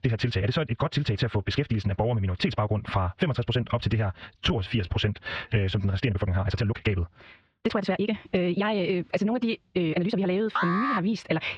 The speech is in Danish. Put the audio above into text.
det her tiltag, er det så et godt tiltag til at få beskæftigelsen af borgere med minoritetsbaggrund fra 65 op til det her 82 procent, som den resterende befolkning har, altså til at lukke gabet? Det tror jeg desværre ikke. Jeg, altså nogle af de analyser, vi har lavet, for nylig har vist, eller